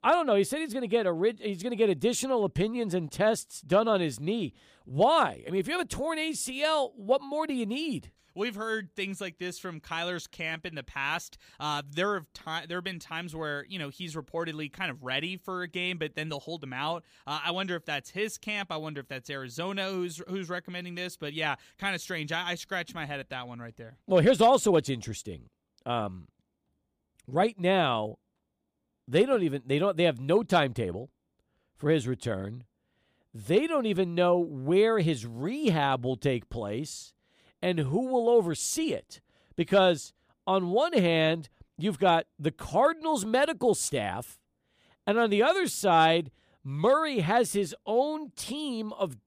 I don't know. He said he's going to get a ri- he's going to get additional opinions and tests done on his knee. Why? I mean, if you have a torn ACL, what more do you need? We've heard things like this from Kyler's camp in the past. Uh, there have to- there have been times where you know he's reportedly kind of ready for a game, but then they'll hold him out. Uh, I wonder if that's his camp. I wonder if that's Arizona who's, who's recommending this. But yeah, kind of strange. I-, I scratched my head at that one right there. Well, here's also what's interesting. Um, right now. They don't even, they don't, they have no timetable for his return. They don't even know where his rehab will take place and who will oversee it. Because on one hand, you've got the Cardinals' medical staff, and on the other side, Murray has his own team of